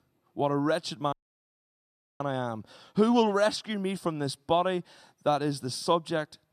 What a wretched man I am. Who will rescue me from this body that is the subject